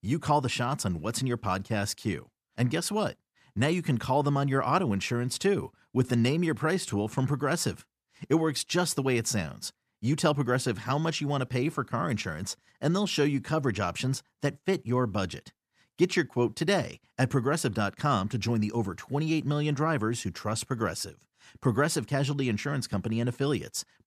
you call the shots on what's in your podcast queue. And guess what? Now you can call them on your auto insurance too with the Name Your Price tool from Progressive. It works just the way it sounds. You tell Progressive how much you want to pay for car insurance, and they'll show you coverage options that fit your budget. Get your quote today at progressive.com to join the over 28 million drivers who trust Progressive. Progressive Casualty Insurance Company and Affiliates.